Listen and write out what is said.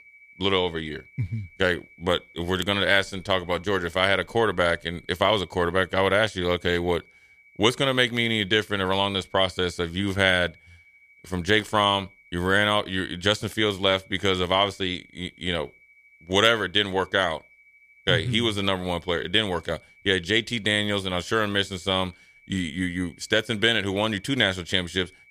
little over a year. Mm-hmm. Okay, but if we're going to ask and talk about Georgia. If I had a quarterback and if I was a quarterback, I would ask you, okay, what what's going to make me any different along this process? If you've had from Jake Fromm, you ran out, Justin Fields left because of obviously you, you know whatever didn't work out. Okay. Mm-hmm. He was the number one player. It didn't work out. You had J T. Daniels, and I'm sure I'm missing some. You, you, you Stetson Bennett, who won you two national championships.